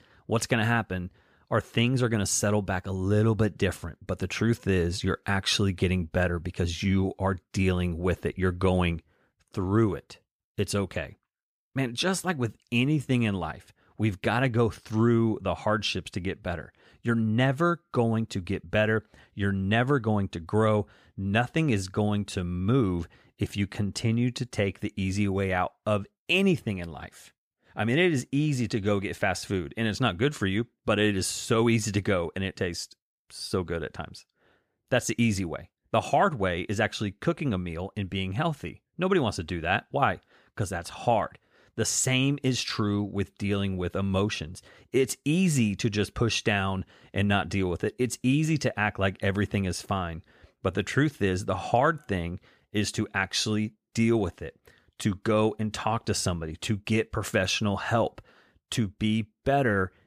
What's going to happen are things are going to settle back a little bit different. But the truth is you're actually getting better because you are dealing with it. You're going through it. It's okay. Man, just like with anything in life We've got to go through the hardships to get better. You're never going to get better. You're never going to grow. Nothing is going to move if you continue to take the easy way out of anything in life. I mean, it is easy to go get fast food and it's not good for you, but it is so easy to go and it tastes so good at times. That's the easy way. The hard way is actually cooking a meal and being healthy. Nobody wants to do that. Why? Because that's hard. The same is true with dealing with emotions. It's easy to just push down and not deal with it. It's easy to act like everything is fine. But the truth is, the hard thing is to actually deal with it, to go and talk to somebody, to get professional help. To be better,